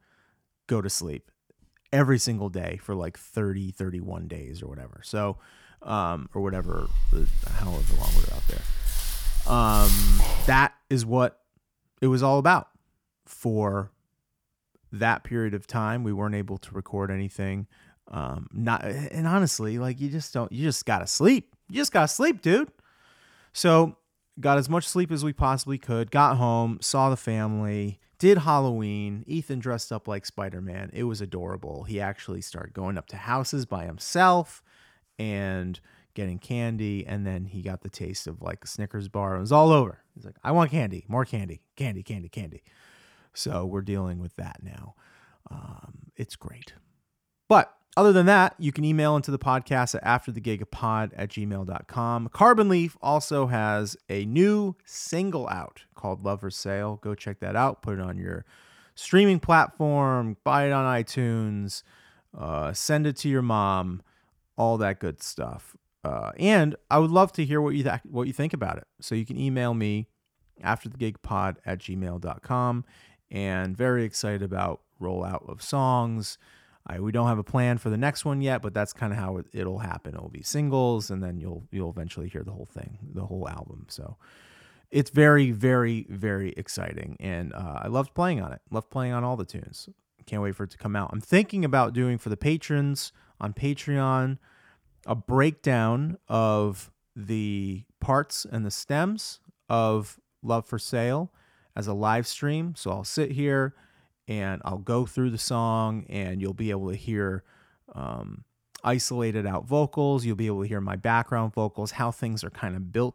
go to sleep every single day for like 30, 31 days or whatever. So, um, or whatever the however long we were out there, um, that is what it was all about. For that period of time, we weren't able to record anything. Um, not and honestly, like you just don't. You just got to sleep. You just got to sleep, dude. So got as much sleep as we possibly could. Got home, saw the family, did Halloween. Ethan dressed up like Spider Man. It was adorable. He actually started going up to houses by himself and getting candy, and then he got the taste of like a Snickers bar. It was all over. He's like, I want candy, more candy, candy, candy, candy. So we're dealing with that now. Um, it's great. But other than that, you can email into the podcast at afterthegigapod at gmail.com. Carbon Leaf also has a new single out called Love for Sale. Go check that out. Put it on your streaming platform. Buy it on iTunes. Uh, send it to your mom all that good stuff uh, and i would love to hear what you, th- what you think about it so you can email me after the gig pod at gmail.com and very excited about rollout of songs I, we don't have a plan for the next one yet but that's kind of how it'll happen it'll be singles and then you'll, you'll eventually hear the whole thing the whole album so it's very very very exciting and uh, i loved playing on it loved playing on all the tunes can't wait for it to come out i'm thinking about doing for the patrons on Patreon, a breakdown of the parts and the stems of Love for Sale as a live stream. So I'll sit here and I'll go through the song, and you'll be able to hear um, isolated out vocals. You'll be able to hear my background vocals, how things are kind of